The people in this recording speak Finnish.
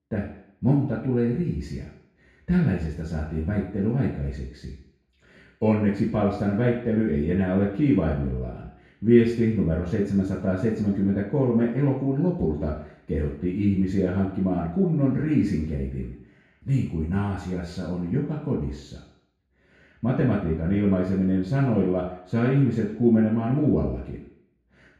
monta tulee riisiä. Tällaisesta saatiin väittely aikaiseksi. Onneksi palstan väittely ei enää ole kiivaimmillaan. Viesti numero 773 elokuun lopulta kehotti ihmisiä hankkimaan kunnon riisinkeitin, niin kuin Aasiassa on joka kodissa. Matematiikan ilmaiseminen sanoilla saa ihmiset kuumenemaan muuallakin.